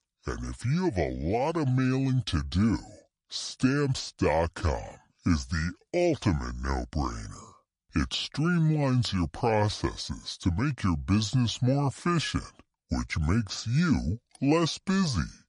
and if you have a lot of mailing to do stamps.com is the ultimate no brainer it streamlines your processes to make your business more efficient, which makes you less busy.